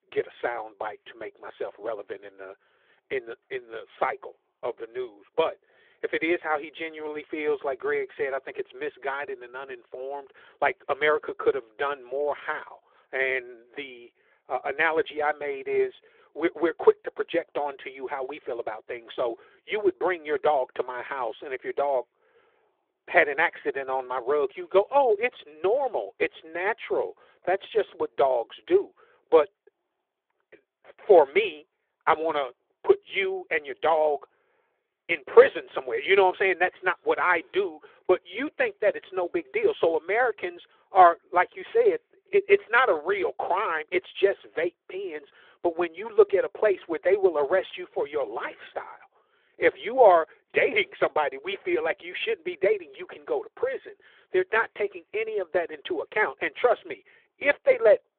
get a sound bite to make myself relevant in the in the, in the cycle of the news but if it is how he genuinely feels like greg said i think it's misguided and uninformed like america could have done more how and the uh, analogy i made is we're, we're quick to project onto you how we feel about things so you would bring your dog to my house and if your dog had an accident on my rug you go oh it's normal it's natural that's just what dogs do but for me i want to put you and your dog in prison somewhere you know what i'm saying that's not what i do but you think that it's no big deal so americans are like you said it, it's not a real crime it's just vape pens but when you look at a place where they will arrest you for your lifestyle if you are dating somebody we feel like you shouldn't be dating you can go to prison they're not taking any of that into account and trust me if they let